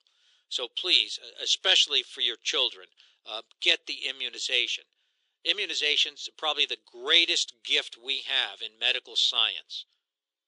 so please especially for your children uh, get the immunization immunizations probably the greatest gift we have in medical science